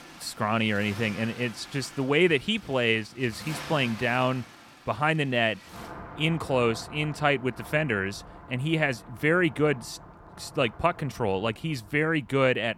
scrawny or anything. And it's just the way that he plays is he's playing down behind the net, in close, in tight with defenders, and he has very good like puck control. Like he's very good at